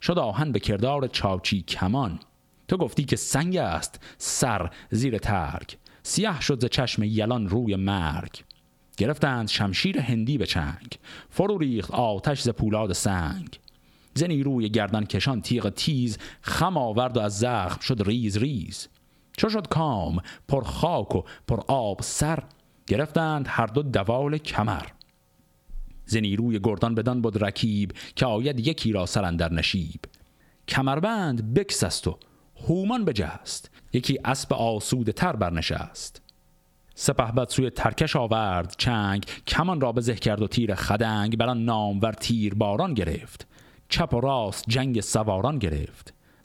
شد آهن به کردار چاچی کمان تو گفتی که سنگ است سر زیر ترگ سیاه شد ز چشم یلان روی مرگ گرفتند شمشیر هندی به چنگ فرو ریخت آتش ز پولاد سنگ زنی روی گردن کشان تیغ تیز خم آورد و از زخم شد ریز ریز چو شد کام پر خاک و پر آب سر گرفتند هر دو, دو دوال کمر زنی روی گردان بدن بود رکیب که آید یکی را سر اندر نشیب کمربند بکس است و هومان بجست یکی اسب آسود تر برنشست. سپه بد سوی ترکش آورد چنگ کمان را به ذه کرد و تیر خدنگ بران نام ور تیر باران گرفت چپ و راست جنگ سواران گرفت